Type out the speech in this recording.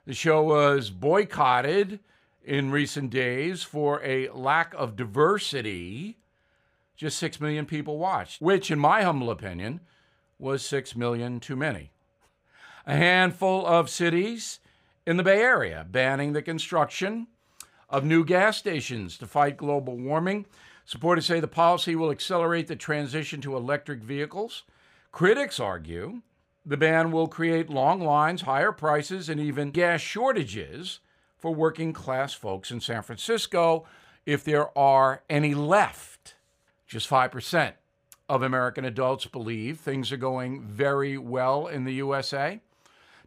The show was boycotted in recent days for a lack of diversity. Just 6 million people watched, which, in my humble opinion, was 6 million too many. A handful of cities in the Bay Area banning the construction. Of new gas stations to fight global warming. Supporters say the policy will accelerate the transition to electric vehicles. Critics argue the ban will create long lines, higher prices, and even gas shortages for working class folks in San Francisco if there are any left. Just 5% of American adults believe things are going very well in the USA.